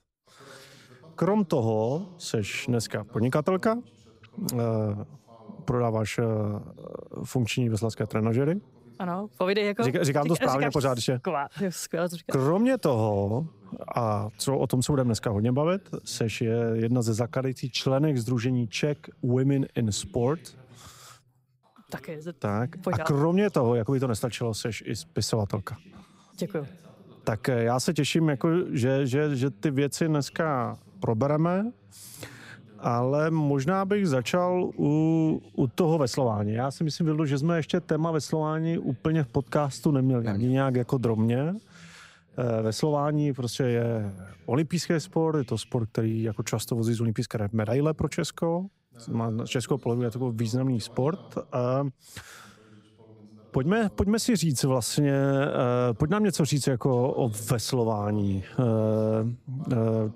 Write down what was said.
Krom toho seš dneska podnikatelka, uh, prodáváš uh, funkční veslské trenažery. Ano, povídej jako. Řík- říkám to říká, správně pořád, to Kromě toho, a co o tom se budeme dneska hodně bavit, seš je jedna ze zakladajících členek Združení Czech Women in Sport, tak, je, tak. a kromě toho, jako by to nestačilo, jsi i spisovatelka. Děkuju. Tak já se těším, jako, že, že, že ty věci dneska probereme, ale možná bych začal u, u toho veslování. Já si myslím, že jsme ještě téma veslování úplně v podcastu neměli, ne. nějak jako dromně. Veslování prostě je olympijský sport, je to sport, který jako často vozí z olympijské medaile pro Česko, na českou polovinu je takový významný sport. E, pojďme, pojďme, si říct vlastně, e, pojď nám něco říct jako o veslování.